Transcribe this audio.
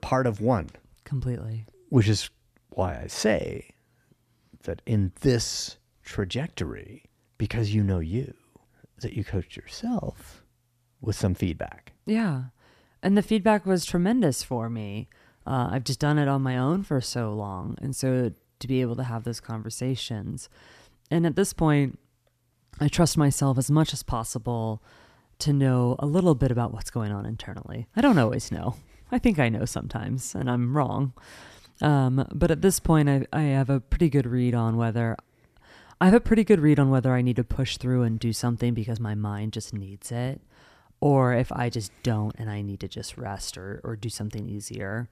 part of one. Completely. Which is why I say that in this trajectory because you know you that you coach yourself with some feedback yeah and the feedback was tremendous for me uh, i've just done it on my own for so long and so to be able to have those conversations and at this point i trust myself as much as possible to know a little bit about what's going on internally i don't always know i think i know sometimes and i'm wrong um, but at this point I, I have a pretty good read on whether I have a pretty good read on whether I need to push through and do something because my mind just needs it, or if I just don't and I need to just rest or, or do something easier.